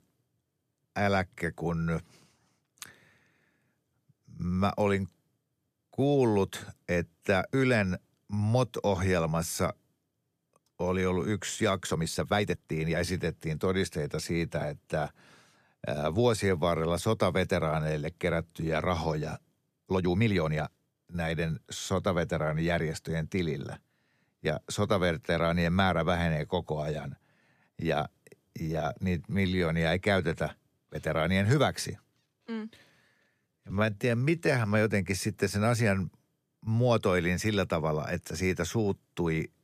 äläkke, kun mä olin kuullut, että Ylen MOT-ohjelmassa oli ollut yksi jakso, missä väitettiin ja esitettiin todisteita siitä, että vuosien varrella sotaveteraaneille kerättyjä rahoja lojuu miljoonia näiden sotaveteraanijärjestöjen tilillä. Ja sotaveteraanien määrä vähenee koko ajan. Ja, ja niitä miljoonia ei käytetä veteraanien hyväksi. Mm. Ja mä en tiedä, mitenhän mä jotenkin sitten sen asian muotoilin sillä tavalla, että siitä suuttui